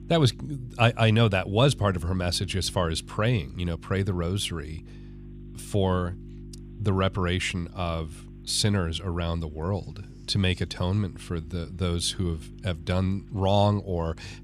that was I, I know that was part of her message as far as praying, you know, pray the rosary for the reparation of Sinners around the world to make atonement for the those who have have done wrong or